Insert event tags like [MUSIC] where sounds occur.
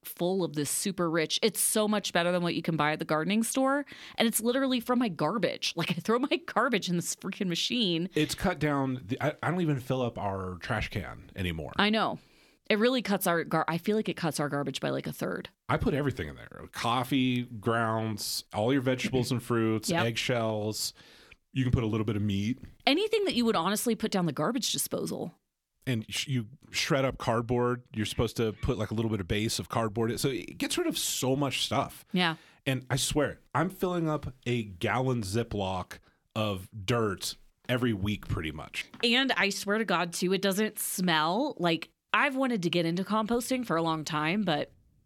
full of this super rich. It's so much better than what you can buy at the gardening store, and it's literally from my garbage. Like I throw my garbage in this freaking machine. It's cut down. The, I don't even fill up our trash can anymore. I know. It really cuts our gar. I feel like it cuts our garbage by like a third. I put everything in there: coffee grounds, all your vegetables [LAUGHS] and fruits, yep. eggshells. You can put a little bit of meat. Anything that you would honestly put down the garbage disposal. And sh- you shred up cardboard. You're supposed to put like a little bit of base of cardboard. So it gets rid of so much stuff. Yeah. And I swear, I'm filling up a gallon Ziploc of dirt every week, pretty much. And I swear to God, too, it doesn't smell like I've wanted to get into composting for a long time, but